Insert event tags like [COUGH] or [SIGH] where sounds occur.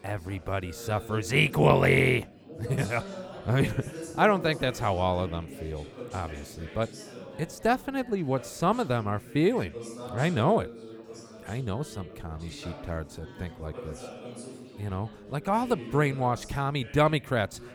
everybody suffers equally [LAUGHS] yeah. I, I don't think that's how all of them feel obviously but it's definitely what some of them are feeling i know it i know some commie sheepards that think like this you know like all the brainwashed commie dummies crats